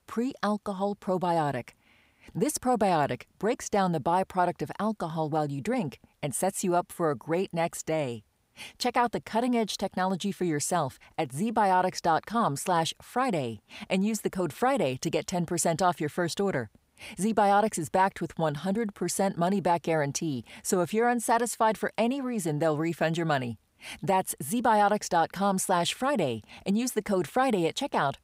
pre-alcohol probiotic. This probiotic breaks down the byproduct of alcohol while you drink and sets you up for a great next day. Check out the cutting-edge technology for yourself at zbiotics.com/friday and use the code FRIDAY to get 10% off your first order. Zbiotics is backed with 100% money-back guarantee, so if you're unsatisfied for any reason, they'll refund your money. That's zbiotics.com/friday and use the code FRIDAY at checkout